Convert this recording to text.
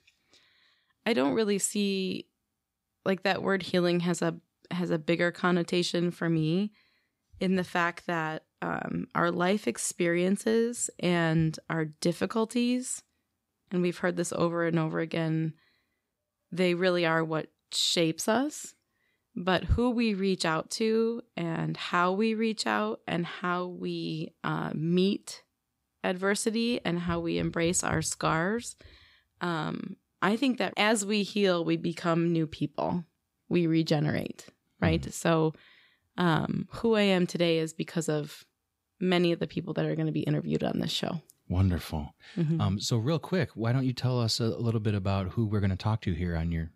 I don't really see. Like that word healing has a has a bigger connotation for me, in the fact that um, our life experiences and our difficulties, and we've heard this over and over again, they really are what shapes us. But who we reach out to, and how we reach out, and how we uh, meet adversity, and how we embrace our scars. Um, I think that as we heal, we become new people. We regenerate, right? Mm-hmm. So, um, who I am today is because of many of the people that are going to be interviewed on this show. Wonderful. Mm-hmm. Um, so, real quick, why don't you tell us a little bit about who we're going to talk to here on your